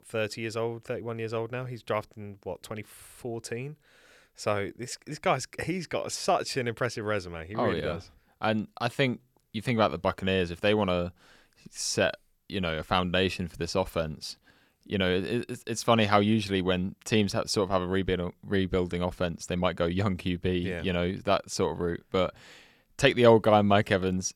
thirty years old, thirty one years old now. He's drafting what, twenty fourteen? So this this guy's he's got such an impressive resume. He oh, really yeah. does. And I think you think about the Buccaneers if they want to set, you know, a foundation for this offense. You know, it, it, it's funny how usually when teams have sort of have a rebuilding offense, they might go young QB, yeah. you know, that sort of route. But take the old guy Mike Evans,